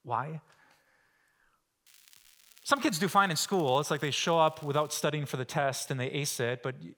why some kids do fine in school it's like they show up without studying for the test and they ace it but